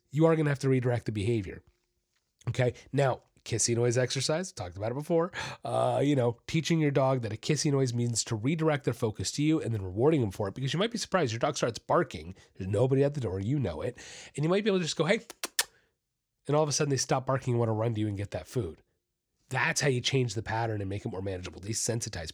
you are going to have to redirect the behavior. Okay, now. Kissy noise exercise, talked about it before. Uh, you know, teaching your dog that a kissy noise means to redirect their focus to you and then rewarding them for it because you might be surprised your dog starts barking. There's nobody at the door, you know it. And you might be able to just go, hey, and all of a sudden they stop barking and want to run to you and get that food. That's how you change the pattern and make it more manageable, desensitize,